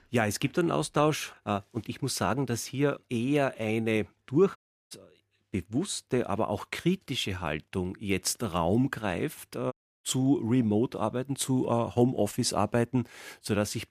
Ja, es gibt einen Austausch und ich muss sagen, dass hier eher eine durchaus bewusste, aber auch kritische Haltung jetzt Raum greift, äh, zu Remote-Arbeiten, zu äh, Home-Office-Arbeiten, so dass ich